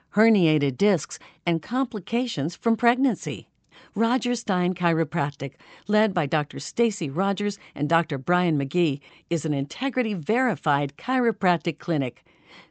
herniated discs, and complications from pregnancy roger stein chiropractic led by dr stacy rogers and dr brian mcgee is an integrity-verified chiropractic clinic